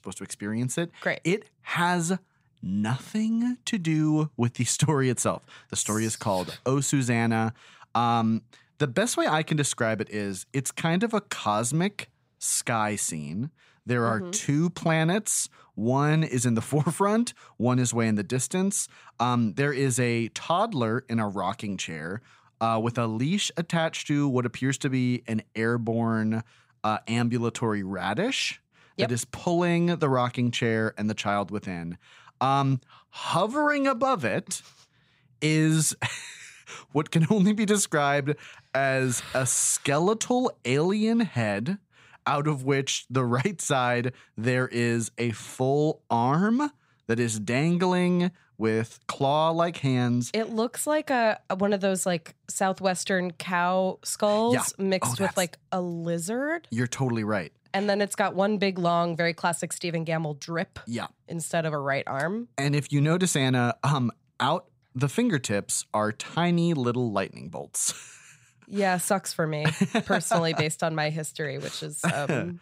to experience it. Great. It has. Nothing to do with the story itself. The story is called Oh Susanna. Um, the best way I can describe it is it's kind of a cosmic sky scene. There are mm-hmm. two planets. One is in the forefront, one is way in the distance. Um, there is a toddler in a rocking chair uh, with a leash attached to what appears to be an airborne uh, ambulatory radish yep. that is pulling the rocking chair and the child within um hovering above it is what can only be described as a skeletal alien head out of which the right side there is a full arm that is dangling with claw-like hands it looks like a one of those like southwestern cow skulls yeah. mixed oh, with like a lizard you're totally right and then it's got one big long, very classic Stephen Gamble drip. Yeah. Instead of a right arm. And if you notice, Anna, um, out the fingertips are tiny little lightning bolts. yeah, sucks for me personally, based on my history, which is